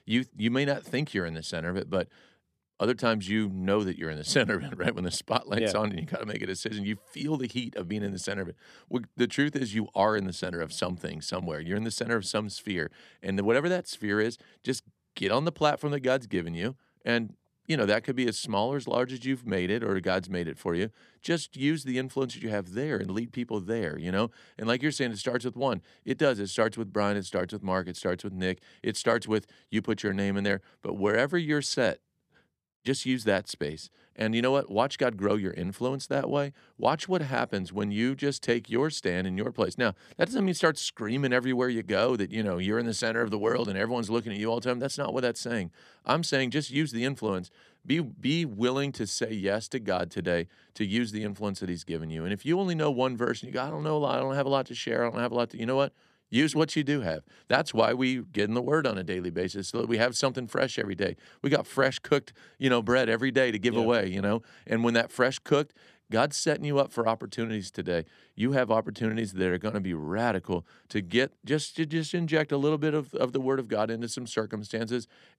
you you may not think you're in the center of it but other times you know that you're in the center of it right when the spotlights yeah. on and you got to make a decision you feel the heat of being in the center of it the truth is you are in the center of something somewhere you're in the center of some sphere and whatever that sphere is just get on the platform that God's given you and you know, that could be as small or as large as you've made it, or God's made it for you. Just use the influence that you have there and lead people there, you know? And like you're saying, it starts with one. It does. It starts with Brian. It starts with Mark. It starts with Nick. It starts with you put your name in there. But wherever you're set, just use that space. And you know what? Watch God grow your influence that way. Watch what happens when you just take your stand in your place. Now, that doesn't mean you start screaming everywhere you go that, you know, you're in the center of the world and everyone's looking at you all the time. That's not what that's saying. I'm saying just use the influence. Be be willing to say yes to God today to use the influence that He's given you. And if you only know one verse and you go, I don't know a lot, I don't have a lot to share, I don't have a lot to you know what? use what you do have. That's why we get in the word on a daily basis so that we have something fresh every day. We got fresh cooked, you know, bread every day to give yeah. away, you know. And when that fresh cooked god's setting you up for opportunities today. you have opportunities that are going to be radical to get just to just inject a little bit of, of the word of god into some circumstances.